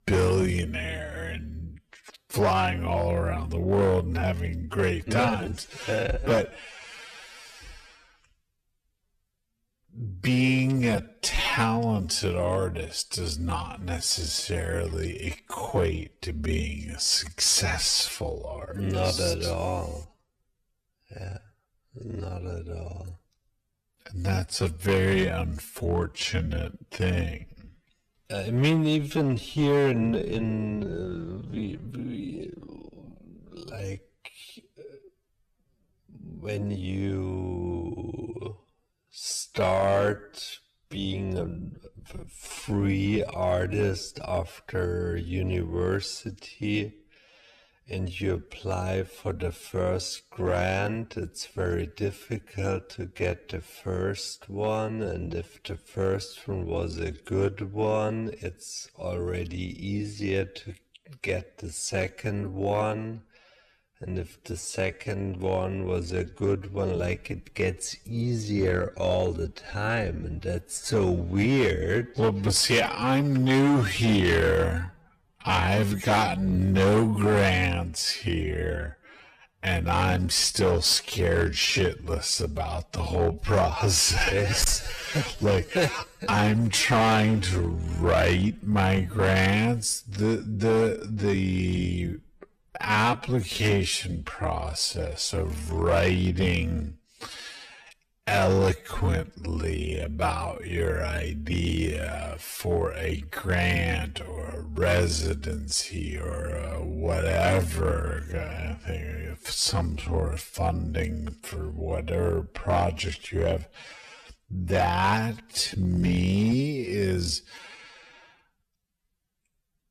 billionaire and flying all around the world and having great not times. Fair. But being a talented artist does not necessarily equate to being a successful artist. Not at all not at all and that's a very unfortunate thing i mean even here in in uh, we, we, like when you start being a free artist after university and you apply for the first grant it's very difficult to get the first one and if the first one was a good one it's already easier to get the second one and if the second one was a good one like it gets easier all the time and that's so weird well but see i'm new here i've gotten no grants here and I'm still scared shitless about the whole process. like I'm trying to write my grants. The the the application process of writing eloquently about your idea for a grant or a residency or a whatever, some sort of funding for whatever project you have. That to me is